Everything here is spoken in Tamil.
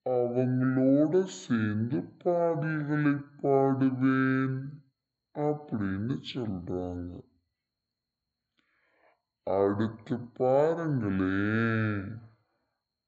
அவங்களோட சேர்ந்து பாடல்களை பாடுவேன் அப்படின்னு சொல்கிறாங்க அடுத்து பாருங்களேன்